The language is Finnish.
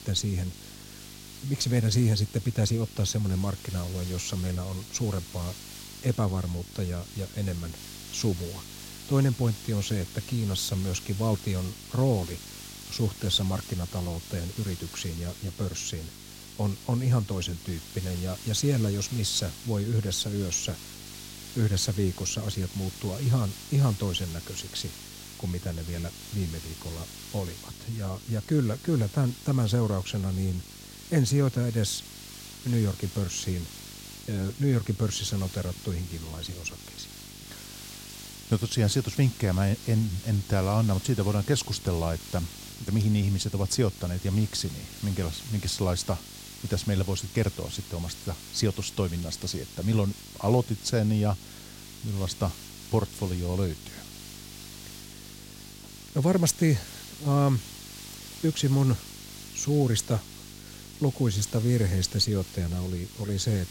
siihen, miksi meidän siihen sitten pitäisi ottaa semmoinen markkina-alue, jossa meillä on suurempaa epävarmuutta ja, ja enemmän sumua? Toinen pointti on se, että Kiinassa myöskin valtion rooli suhteessa markkinatalouteen, yrityksiin ja, ja pörssiin on, on ihan toisen tyyppinen. Ja, ja siellä, jos missä, voi yhdessä yössä, yhdessä viikossa asiat muuttua ihan, ihan toisen näköisiksi, kuin mitä ne vielä viime viikolla olivat. Ja, ja kyllä, kyllä tämän, tämän seurauksena niin en sijoita edes New Yorkin pörssiin, New Yorkin pörssissä noterattuihin kiinalaisiin osakkeisiin. No tosiaan sijoitusvinkkejä mä en, en, en täällä anna, mutta siitä voidaan keskustella, että että mihin ihmiset ovat sijoittaneet ja miksi, niin minkälaista, minkälaista mitä meillä voisit kertoa sitten omasta sijoitustoiminnastasi, että milloin aloitit sen ja millaista portfolioa löytyy? No varmasti yksi mun suurista lukuisista virheistä sijoittajana oli, oli se,